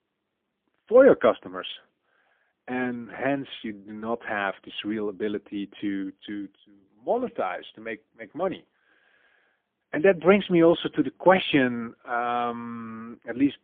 for your customers, and hence you do not have this real ability to to, to monetize to make make money, and that brings me also to the question, um, at least